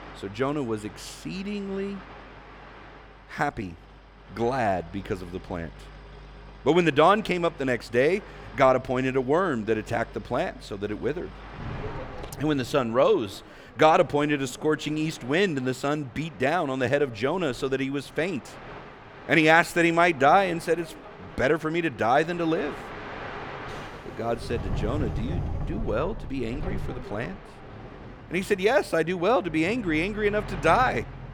So Jonah was exceedingly happy. Glad because of the plant. But when the dawn came up the next day, God appointed a worm that attacked the plant so that it withered. And when the sun rose, God appointed a scorching east wind, and the sun beat down on the head of Jonah so that he was faint. And he asked that he might die and said, It's better for me to die than to live. But God said to Jonah, Do you do well to be angry for the plant? And he said, Yes, I do well to be angry, angry enough to die.